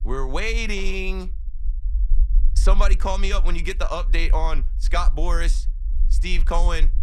we're waiting somebody call me up when you get the update on Scott Boris Steve Cohen